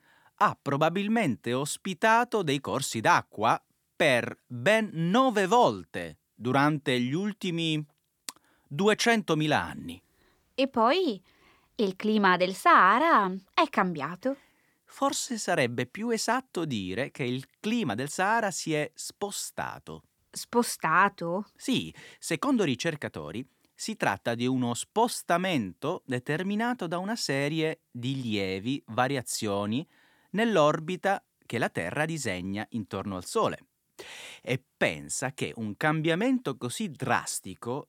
ha probabilmente ospitato dei corsi d'acqua per ben nove volte durante gli ultimi 200.000 anni. E poi il clima del Sahara è cambiato. Forse sarebbe più esatto dire che il clima del Sahara si è spostato spostato? Sì, secondo i ricercatori, si tratta di uno spostamento determinato da una serie di lievi variazioni nell'orbita che la Terra disegna intorno al Sole. E pensa che un cambiamento così drastico